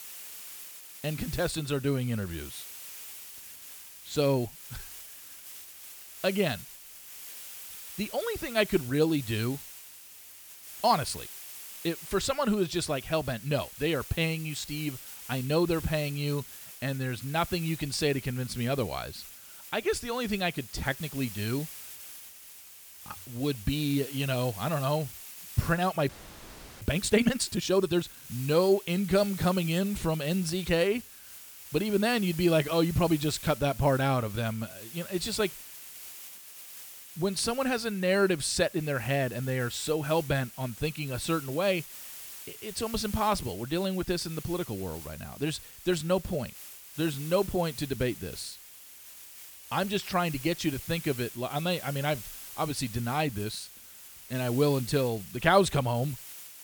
and contestants are doing interviews. So, again. The only thing I could really do, honestly, if, for someone who is just like hell bent—no, they are paying you, Steve. I know they're paying you, and there's nothing you can say to convince me otherwise. I guess the only thing I could technically do would be, you know, I don't know, print out my bank statements to show that there's no income coming in from NZK. But even then, you'd be like, oh, you probably just cut that part out of them. You know, it's just like. When someone has a narrative set in their head and they are so hell bent on thinking a certain way, it's almost impossible. We're dealing with this in the political world right now. There's there's no point. There's no point to debate this. I'm just trying to get you to think of it. I like, may. I mean, I've obviously denied this, and I will until the cows come home.